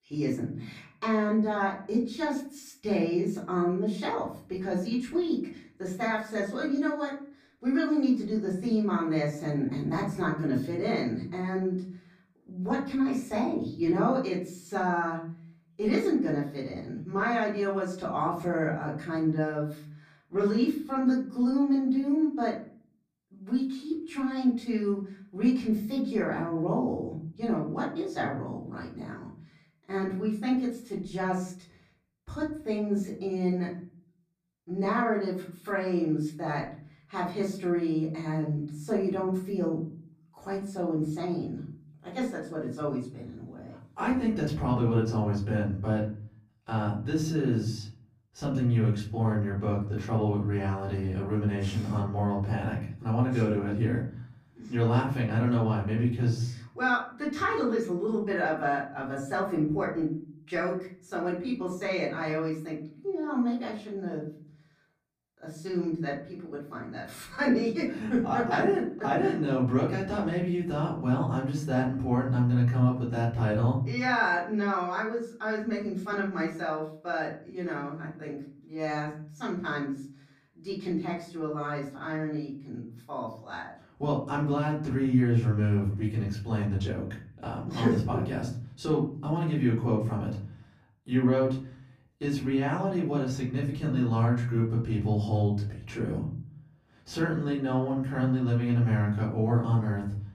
he isn't. And uh, it just stays on the shelf because each week the staff says, well, you know what, we really need to do the theme on this and, and that's not going to fit in. And what can I say? You know, it's, uh, it isn't going to fit in. My idea was to offer a kind of relief from the gloom and doom but we keep trying to reconfigure our role you know what is our role right now and we think it's to just put things in narrative frames that have history and so you don't feel quite so insane i guess that's what it's always been in a way i think that's probably what it's always been but uh this is something you explore in your book the trouble with reality a rumination on moral panic and i want to go to it here you're laughing i don't know why maybe because well the title is a little bit of a of a self important joke so when people say it i always think you know maybe i shouldn't have assumed that people would find that funny I, I didn't i didn't know brooke i thought maybe you thought well i'm just that important i'm gonna come up with that title yeah no i was i was making fun of myself but you know i think yeah sometimes decontextualized irony can fall flat well i'm glad three years removed we can explain the joke um, on this podcast so i want to give you a quote from it you wrote is reality what a significantly large group of people hold to be true? Certainly no one currently living in America or on Earth